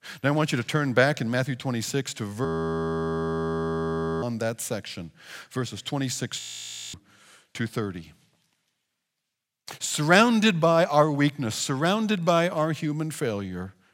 now i want you to turn back in matthew 26 to verse on that section verses 26 to 30 Surrounded by our weakness, surrounded by our human failure,